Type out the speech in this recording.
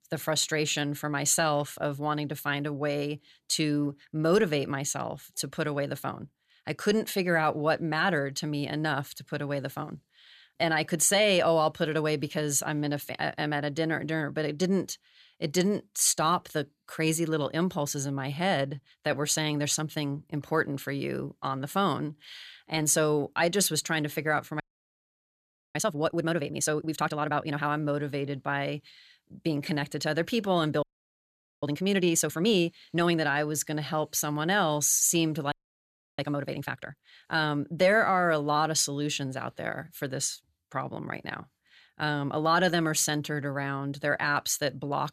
the frustration for myself of wanting to find a way to motivate myself to put away the phone i couldn't figure out what mattered to me enough to put away the phone and I could say, "Oh, I'll put it away because I'm in a, fa- I'm at a dinner-, dinner." But it didn't, it didn't stop the crazy little impulses in my head that were saying, "There's something important for you on the phone." And so I just was trying to figure out for myself what would motivate me. So we've talked a lot about, you know, how I'm motivated by being connected to other people and building community. So for me, knowing that I was going to help someone else seemed like a motivating factor. Um, there are a lot of solutions out there for this. Problem right now, um, a lot of them are centered around. their apps that